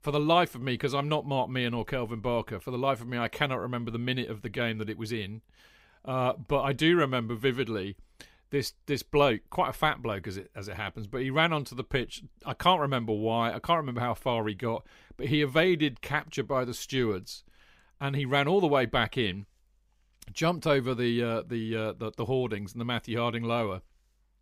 For the life of me, because I'm not Mark Mean or Kelvin Barker, for the life of me, I cannot remember the minute of the game that it was in. Uh, but I do remember vividly this this bloke, quite a fat bloke, as it as it happens. But he ran onto the pitch. I can't remember why. I can't remember how far he got. But he evaded capture by the stewards, and he ran all the way back in, jumped over the uh, the uh, the the hoardings and the Matthew Harding lower.